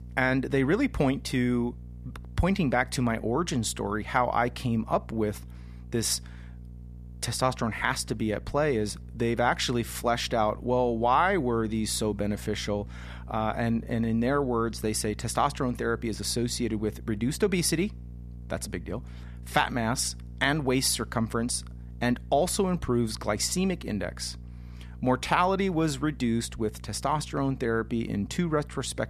and they really point to pointing back to my origin story how i came up with this testosterone has to be at play is they've actually fleshed out well why were these so beneficial uh, and, and in their words they say testosterone therapy is associated with reduced obesity that's a big deal fat mass and waist circumference and also improves glycemic index Mortality was reduced with testosterone therapy in two